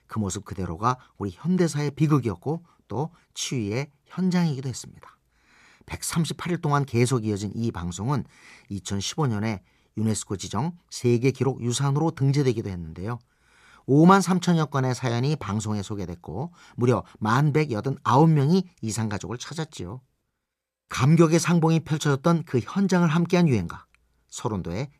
그 모습 그대로가 우리 현대사의 비극이었고 또 치유의 현장이기도 했습니다. 138일 동안 계속 이어진 이 방송은 2015년에 유네스코 지정 세계기록유산으로 등재되기도 했는데요. 5만 3천여 건의 사연이 방송에 소개됐고 무려 1만 189명이 이상가족을 찾았지요. 감격의 상봉이 펼쳐졌던 그 현장을 함께한 유행가, 설운도의